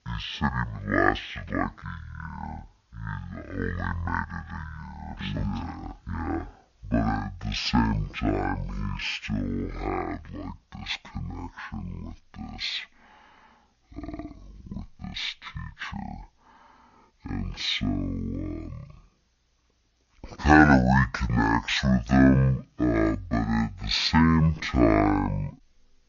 he said he said he lasted like a year. He only made it a year or something. yeah. yeah. But at the same time, he still had like this connection with this. Uh, with this teacher, and so um, kind of reconnects with them, uh, but at the same time,